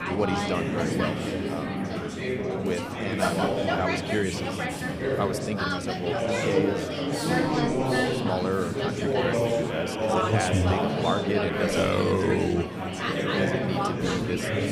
what he's done very well um, with. And I'm I was curious as I was thinking to myself, well, UK is you know smaller country compared to the US. Is it's it well, as smaller. big a market? And does oh. it – does it need to be this